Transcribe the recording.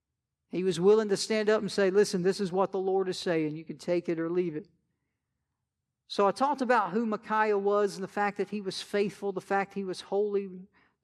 He was willing to stand up and say, "Listen, this is what the Lord is saying. You can take it or leave it." So I talked about who Micaiah was and the fact that he was faithful, the fact he was holy,